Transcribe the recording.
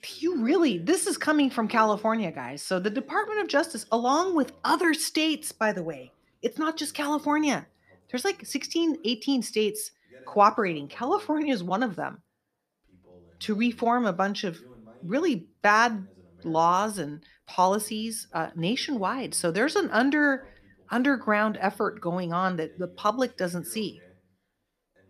you really this is coming from California, guys. So the Department of Justice, along with other states, by the way, it's not just California. There's like 16, 18 states cooperating. California is one of them to reform a bunch of really bad laws and policies uh nationwide. So there's an under. Underground effort going on that the public doesn't see.